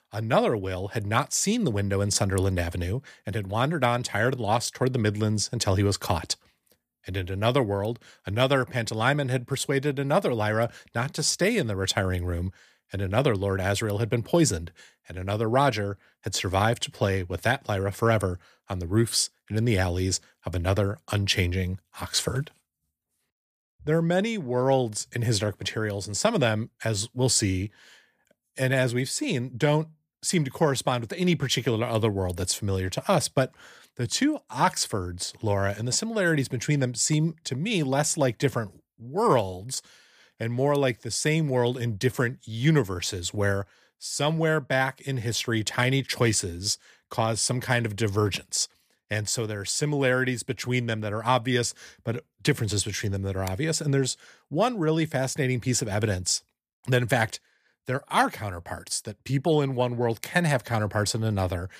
another Will had not seen the window in Sunderland Avenue and had wandered on tired and lost toward the Midlands until he was caught. And in another world, another pantaliman had persuaded another Lyra not to stay in the retiring room and another lord azrael had been poisoned and another roger had survived to play with that lyra forever on the roofs and in the alleys of another unchanging oxford. there are many worlds in his dark materials and some of them as we'll see and as we've seen don't seem to correspond with any particular other world that's familiar to us but the two oxfords laura and the similarities between them seem to me less like different worlds. And more like the same world in different universes, where somewhere back in history, tiny choices cause some kind of divergence. And so there are similarities between them that are obvious, but differences between them that are obvious. And there's one really fascinating piece of evidence that, in fact, there are counterparts, that people in one world can have counterparts in another.